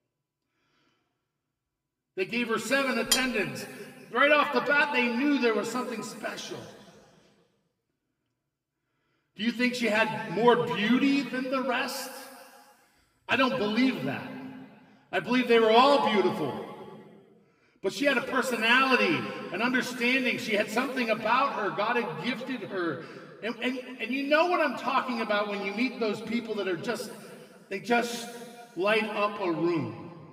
They gave her seven attendants. Right off the bat, they knew there was something special. Do you think she had more beauty than the rest? I don't believe that. I believe they were all beautiful. But she had a personality, an understanding. She had something about her. God had gifted her. And, and, and you know what I'm talking about when you meet those people that are just, they just light up a room,